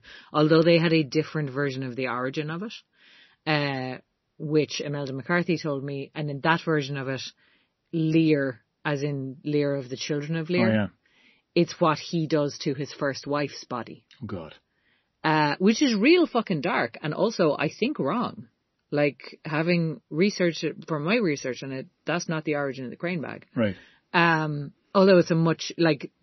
although they had a different version of the origin of it, uh, which Imelda McCarthy told me. And in that version of it, Lear, as in Lear of the Children of Lear, oh, yeah. it's what he does to his first wife's body. Oh, God. Uh, which is real fucking dark, and also I think wrong. Like having researched it, for my research on it, that's not the origin of the crane bag. Right. Um, although it's a much like